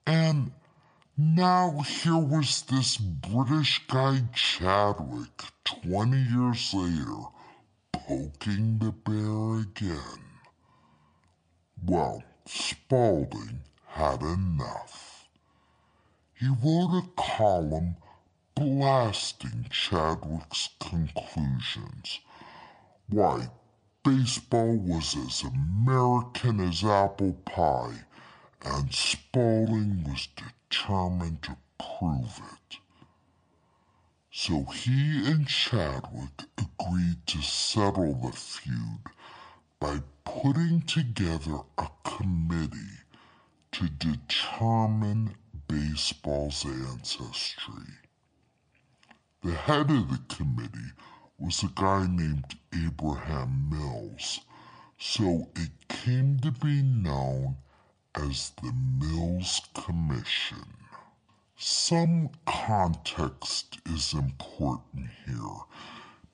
And now here was this British guy, Chadwick, 20 years later, poking the bear again. Well, Spaulding had enough. He wrote a column blasting Chadwick's conclusions. Why, baseball was as American as apple pie, and Spaulding was determined to prove it. So he and Chadwick agreed to settle the feud by putting together a committee to determine baseball's ancestry. The head of the committee was a guy named Abraham Mills, so it came to be known as the Mills Commission. Some context is important here